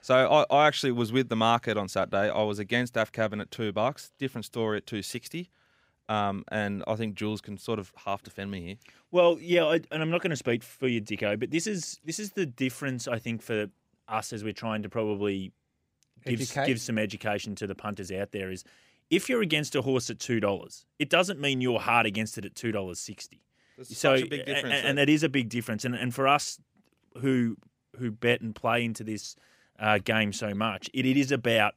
So I, I actually was with the market on Saturday. I was against Daf Cabin at two bucks, different story at two sixty. Um, and I think Jules can sort of half defend me here. Well, yeah, I, and I'm not gonna speak for you, Dicko, but this is this is the difference I think for us as we're trying to probably give, give some education to the punters out there is if you're against a horse at two dollars, it doesn't mean you're hard against it at two dollars sixty. So a big difference. And, and that is a big difference. And and for us who who bet and play into this uh, game so much it, it is about